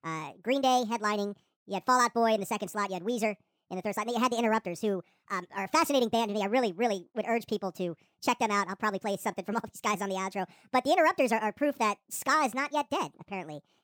uh, Green Day headlining. You had Fallout Boy in the second slot. You had Weezer in the third slot, and then you had the Interrupters who. Um, are a fascinating band to me. I really, really would urge people to check them out. I'll probably play something from all these guys on the outro. But the interrupters are, are proof that Ska is not yet dead, apparently.